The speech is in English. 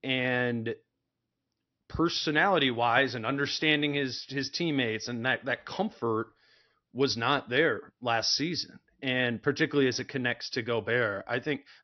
And personality wise, and understanding his, his teammates, and that, that comfort was not there last season. And particularly as it connects to Gobert. I think